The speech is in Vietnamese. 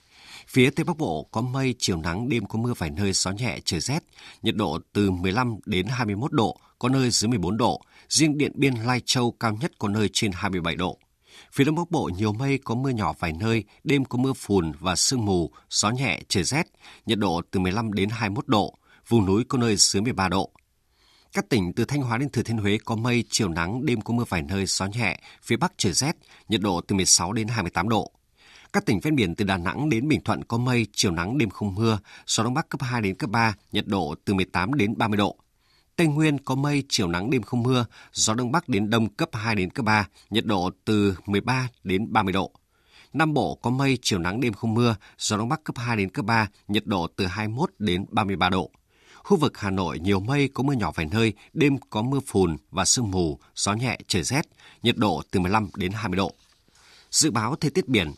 Phía Tây Bắc Bộ có mây chiều nắng, đêm có mưa vài nơi, gió nhẹ trời rét, nhiệt độ từ 15 đến 21 độ, có nơi dưới 14 độ, riêng điện biên lai châu cao nhất có nơi trên 27 độ. Phía Đông Bắc Bộ nhiều mây có mưa nhỏ vài nơi, đêm có mưa phùn và sương mù, gió nhẹ trời rét, nhiệt độ từ 15 đến 21 độ, vùng núi có nơi dưới 13 độ. Các tỉnh từ Thanh Hóa đến Thừa Thiên Huế có mây chiều nắng, đêm có mưa vài nơi, gió nhẹ phía Bắc trời rét, nhiệt độ từ 16 đến 28 độ. Các tỉnh ven biển từ Đà Nẵng đến Bình Thuận có mây, chiều nắng đêm không mưa, gió đông bắc cấp 2 đến cấp 3, nhiệt độ từ 18 đến 30 độ. Tây Nguyên có mây, chiều nắng đêm không mưa, gió đông bắc đến đông cấp 2 đến cấp 3, nhiệt độ từ 13 đến 30 độ. Nam Bộ có mây, chiều nắng đêm không mưa, gió đông bắc cấp 2 đến cấp 3, nhiệt độ từ 21 đến 33 độ. Khu vực Hà Nội nhiều mây có mưa nhỏ vài nơi, đêm có mưa phùn và sương mù, gió nhẹ trời rét, nhiệt độ từ 15 đến 20 độ. Dự báo thời tiết biển